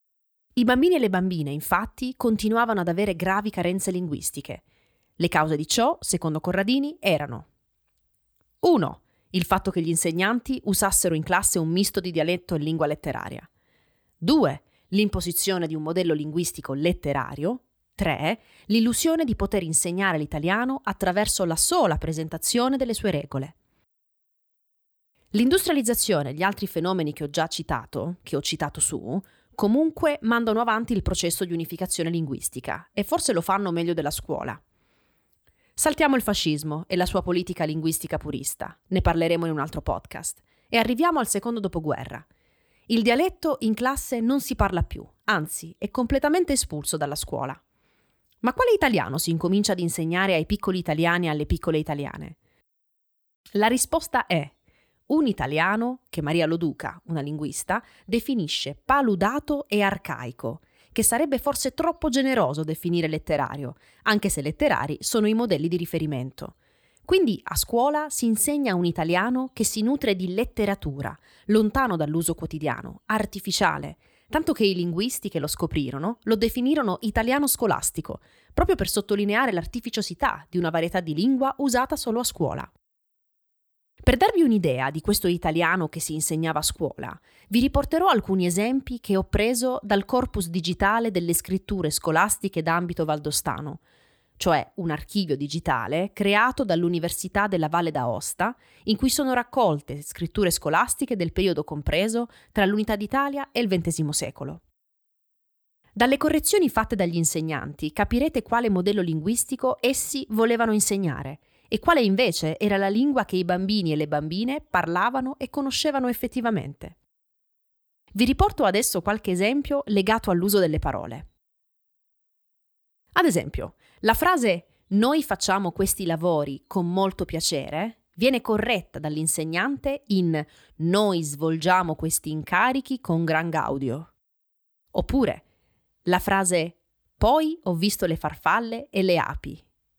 I bambini e le bambine, infatti, continuavano ad avere gravi carenze linguistiche. Le cause di ciò, secondo Corradini, erano 1. Il fatto che gli insegnanti usassero in classe un misto di dialetto e lingua letteraria. 2. L'imposizione di un modello linguistico letterario. 3. L'illusione di poter insegnare l'italiano attraverso la sola presentazione delle sue regole. L'industrializzazione e gli altri fenomeni che ho già citato, che ho citato su, comunque mandano avanti il processo di unificazione linguistica e forse lo fanno meglio della scuola. Saltiamo il fascismo e la sua politica linguistica purista, ne parleremo in un altro podcast, e arriviamo al secondo dopoguerra. Il dialetto in classe non si parla più, anzi è completamente espulso dalla scuola. Ma quale italiano si incomincia ad insegnare ai piccoli italiani e alle piccole italiane? La risposta è un italiano che Maria Loduca, una linguista, definisce paludato e arcaico che sarebbe forse troppo generoso definire letterario, anche se letterari sono i modelli di riferimento. Quindi a scuola si insegna un italiano che si nutre di letteratura, lontano dall'uso quotidiano, artificiale, tanto che i linguisti che lo scoprirono lo definirono italiano scolastico, proprio per sottolineare l'artificiosità di una varietà di lingua usata solo a scuola. Per darvi un'idea di questo italiano che si insegnava a scuola, vi riporterò alcuni esempi che ho preso dal corpus digitale delle scritture scolastiche d'ambito valdostano, cioè un archivio digitale creato dall'Università della Valle d'Aosta, in cui sono raccolte scritture scolastiche del periodo compreso tra l'Unità d'Italia e il XX secolo. Dalle correzioni fatte dagli insegnanti capirete quale modello linguistico essi volevano insegnare. E quale invece era la lingua che i bambini e le bambine parlavano e conoscevano effettivamente? Vi riporto adesso qualche esempio legato all'uso delle parole. Ad esempio, la frase Noi facciamo questi lavori con molto piacere viene corretta dall'insegnante in Noi svolgiamo questi incarichi con gran gaudio. Oppure la frase Poi ho visto le farfalle e le api